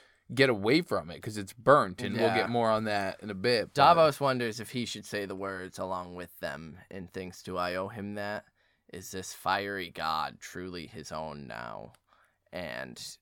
Get away from it because it's burnt, and yeah. we'll get more on that in a bit. But... Davos wonders if he should say the words along with them and thinks, Do I owe him that? Is this fiery god truly his own now? And